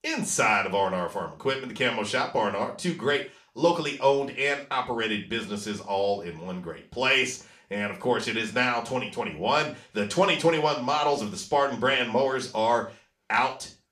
inside of r&r farm equipment the camo shop r&r two great locally owned and operated businesses all in one great place and of course it is now 2021 the 2021 models of the spartan brand mowers are out